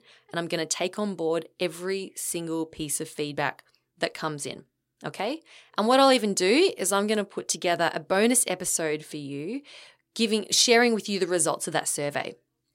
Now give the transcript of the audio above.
and I'm going to take on board every single piece of feedback that comes in. Okay? And what I'll even do is I'm going to put together a bonus episode for you giving sharing with you the results of that survey.